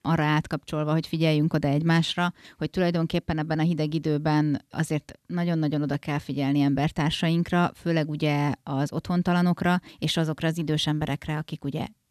arra átkapcsolva, hogy figyeljünk oda egymásra, hogy tulajdonképpen ebben a hideg időben azért nagyon-nagyon oda kell figyelni embertársainkra, főleg ugye az otthontalanokra és azokra az idős emberekre, akik ugye